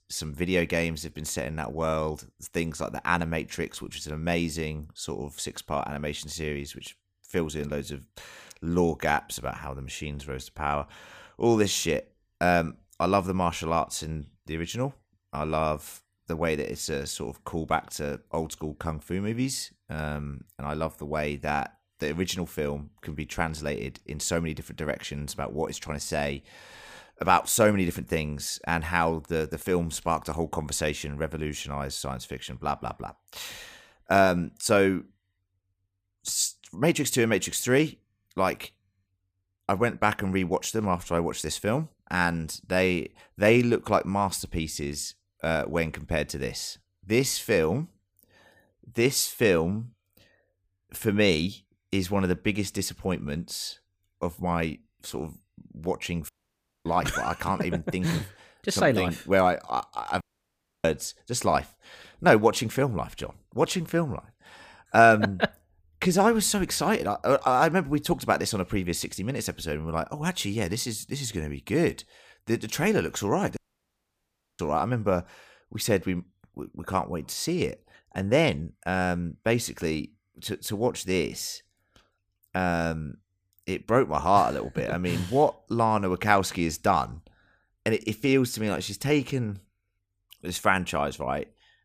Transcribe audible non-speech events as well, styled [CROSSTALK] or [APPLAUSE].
some video games that have been set in that world, things like The Animatrix, which is an amazing sort of six part animation series, which fills in loads of lore gaps about how the machines rose to power, all this shit. Um, I love the martial arts in the original. I love. The way that it's a sort of callback to old school kung fu movies, um, and I love the way that the original film can be translated in so many different directions about what it's trying to say, about so many different things, and how the the film sparked a whole conversation, revolutionised science fiction, blah blah blah. Um, so, Matrix Two and Matrix Three, like, I went back and rewatched them after I watched this film, and they they look like masterpieces. Uh, when compared to this, this film, this film, for me, is one of the biggest disappointments of my sort of watching life. [LAUGHS] I can't even think of [LAUGHS] just say life. where I, I I've words. Just life, no watching film life, John. Watching film life, because um, [LAUGHS] I was so excited. I, I remember we talked about this on a previous sixty minutes episode, and we're like, oh, actually, yeah, this is this is going to be good. The, the trailer looks all right, doesn't all right. I remember we said we we, we can't wait to see it. And then, um, basically, to, to watch this, um, it broke my heart a little bit. I mean, what Lana Wachowski has done, and it, it feels to me like she's taken this franchise right